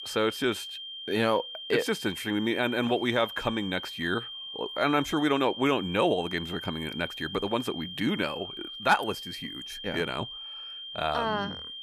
So it's just you know, it, it's just interesting to me, and, and what we have coming next year, and I'm sure we don't know we don't know all the games that are coming next year, but the ones that we do know, that list is huge. Yeah. You know, um, uh.